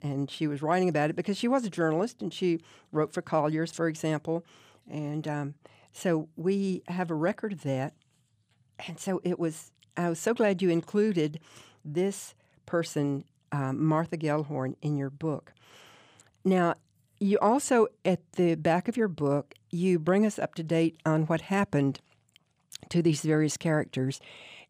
and she was writing about it because she was a journalist and she wrote for collier's for example and um, so we have a record of that and so it was I was so glad you included this person, um, Martha Gellhorn, in your book. Now, you also, at the back of your book, you bring us up to date on what happened to these various characters.